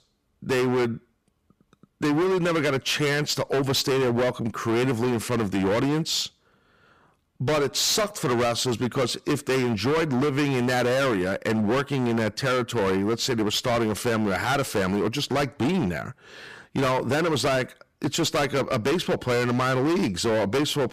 they would, they really never got a chance to overstay their welcome creatively in front of the audience. But it sucked for the wrestlers because if they enjoyed living in that area and working in that territory, let's say they were starting a family or had a family or just liked being there, you know, then it was like, it's just like a a baseball player in the minor leagues or a baseball